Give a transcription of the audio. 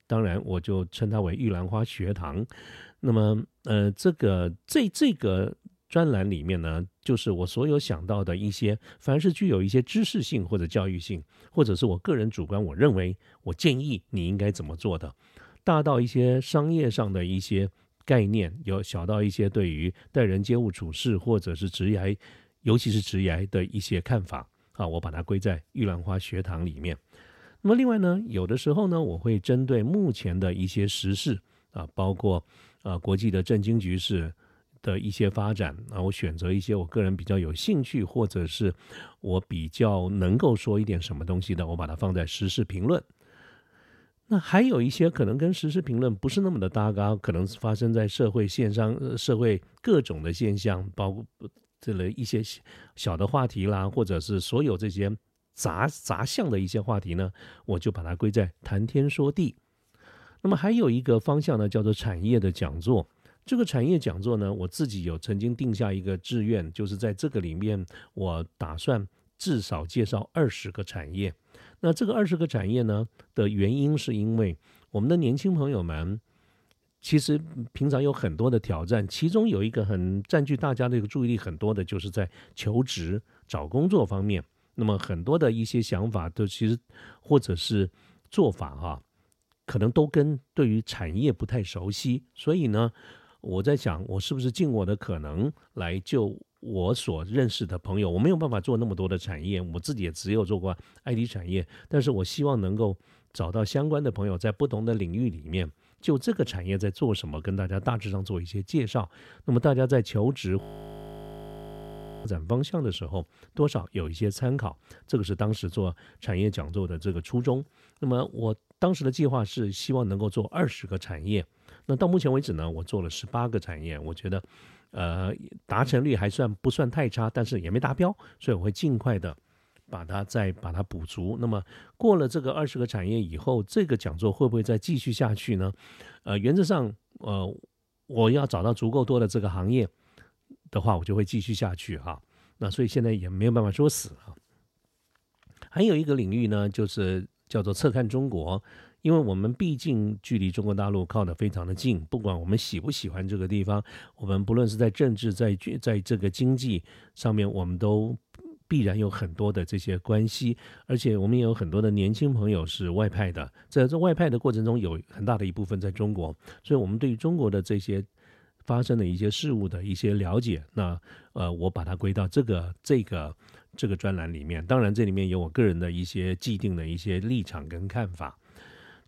当然我就称它为玉兰花学堂。那么，呃，这个在这,这个专栏里面呢，就是我所有想到的一些，凡是具有一些知识性或者教育性，或者是我个人主观我认为、我建议你应该怎么做的，大到一些商业上的一些概念，有小到一些对于待人接物、处事，或者是直言，尤其是直言的一些看法好、啊，我把它归在玉兰花学堂里面。那么另外呢，有的时候呢，我会针对目前的一些时事啊，包括啊、呃、国际的政经局势的一些发展啊，我选择一些我个人比较有兴趣，或者是我比较能够说一点什么东西的，我把它放在时事评论。那还有一些可能跟时事评论不是那么的搭嘎、啊，可能发生在社会线上、社会各种的现象，包括这类、呃、一些小的话题啦，或者是所有这些。杂杂项的一些话题呢，我就把它归在谈天说地。那么还有一个方向呢，叫做产业的讲座。这个产业讲座呢，我自己有曾经定下一个志愿，就是在这个里面，我打算至少介绍二十个产业。那这个二十个产业呢的原因，是因为我们的年轻朋友们其实平常有很多的挑战，其中有一个很占据大家的一个注意力很多的，就是在求职找工作方面。那么很多的一些想法都其实，或者是做法哈、啊，可能都跟对于产业不太熟悉，所以呢，我在想我是不是尽我的可能来救我所认识的朋友，我没有办法做那么多的产业，我自己也只有做过 IT 产业，但是我希望能够找到相关的朋友在不同的领域里面。就这个产业在做什么，跟大家大致上做一些介绍。那么大家在求职或展方向的时候，多少有一些参考。这个是当时做产业讲座的这个初衷。那么我当时的计划是希望能够做二十个产业。那到目前为止呢，我做了十八个产业，我觉得，呃，达成率还算不算太差，但是也没达标，所以我会尽快的。把它再把它补足。那么过了这个二十个产业以后，这个讲座会不会再继续下去呢？呃，原则上，呃，我要找到足够多的这个行业的话，我就会继续下去哈、啊。那所以现在也没有办法说死啊。还有一个领域呢，就是叫做侧看中国，因为我们毕竟距离中国大陆靠得非常的近，不管我们喜不喜欢这个地方，我们不论是在政治在在这个经济上面，我们都。必然有很多的这些关系，而且我们也有很多的年轻朋友是外派的，在这外派的过程中，有很大的一部分在中国，所以我们对于中国的这些发生的一些事物的一些了解，那呃，我把它归到这个这个这个专栏里面。当然，这里面有我个人的一些既定的一些立场跟看法。